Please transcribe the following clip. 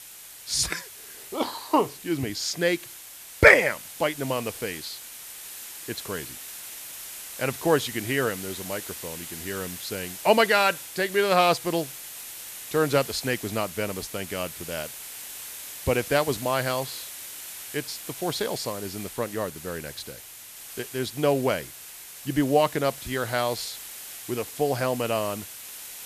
excuse me, snake, bam, biting him on the face, it's crazy. And of course, you can hear him. There's a microphone. You can hear him saying, oh my God, take me to the hospital. Turns out the snake was not venomous. Thank God for that. But if that was my house, it's the for sale sign is in the front yard the very next day. There's no way. You'd be walking up to your house with a full helmet on,